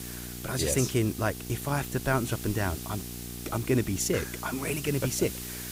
But I was just yes. thinking, like, if I have to bounce up and down, I'm I'm gonna be sick. I'm really gonna be sick.